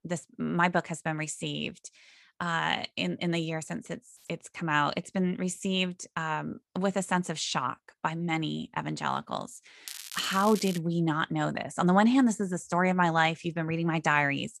this, my book has been received uh, in, in the year since it's, it's come out it's been received um, with a sense of shock by many evangelicals how did we not know this? On the one hand, this is the story of my life. You've been reading my diaries,